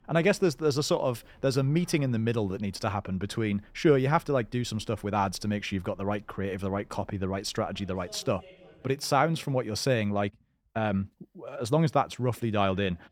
And I guess there's there's a sort of there's a meeting in the middle that needs to happen between sure you have to like do some stuff with ads to make sure you've got the right creative, the right copy, the right strategy, the right stuff. But it sounds from what you're saying like um as long as that's roughly dialed in,